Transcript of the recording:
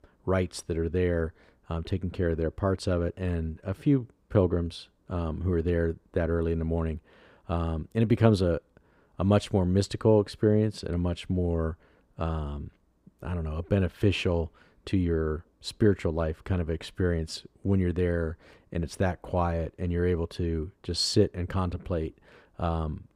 rites that are there. Um, taking care of their parts of it and a few pilgrims um, who are there that early in the morning um, and it becomes a, a much more mystical experience and a much more um, i don't know a beneficial to your spiritual life kind of experience when you're there and it's that quiet and you're able to just sit and contemplate um,